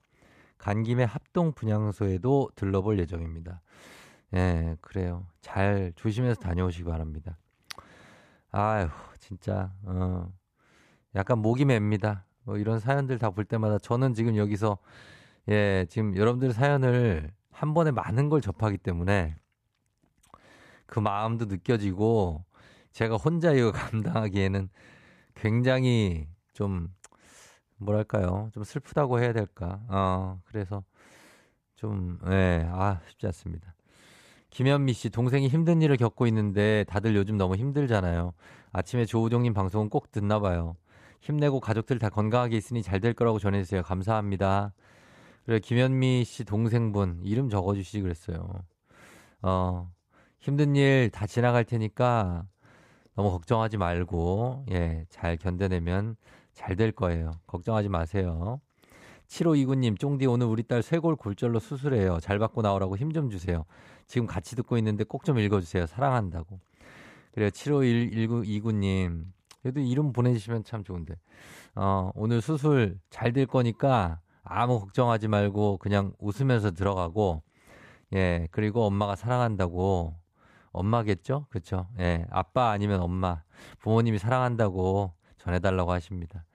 간 김에 합동 분양소에도 들러볼 예정입니다. 예, 그래요. 잘 조심해서 다녀오시기 바랍니다. 아유, 진짜, 어, 약간 목이 맵니다. 뭐 이런 사연들 다볼 때마다 저는 지금 여기서, 예, 지금 여러분들 사연을 한 번에 많은 걸 접하기 때문에, 그 마음도 느껴지고 제가 혼자 이거 감당하기에는 굉장히 좀 뭐랄까요 좀 슬프다고 해야 될까 어 그래서 좀예아 네. 쉽지 않습니다 김현미 씨 동생이 힘든 일을 겪고 있는데 다들 요즘 너무 힘들잖아요 아침에 조우종님 방송은 꼭 듣나봐요 힘내고 가족들 다 건강하게 있으니 잘될 거라고 전해주세요 감사합니다 그래 김현미 씨 동생분 이름 적어주시지 그랬어요 어 힘든 일다 지나갈 테니까 너무 걱정하지 말고, 예, 잘 견뎌내면 잘될 거예요. 걱정하지 마세요. 752구님, 쫑디 오늘 우리 딸 쇄골 골절로 수술해요. 잘 받고 나오라고 힘좀 주세요. 지금 같이 듣고 있는데 꼭좀 읽어주세요. 사랑한다고. 그래요. 7512구님, 그래도 이름 보내주시면 참 좋은데. 어, 오늘 수술 잘될 거니까 아무 걱정하지 말고 그냥 웃으면서 들어가고, 예, 그리고 엄마가 사랑한다고 엄마겠죠? 그렇죠. 예. 네. 아빠 아니면 엄마. 부모님이 사랑한다고 전해 달라고 하십니다.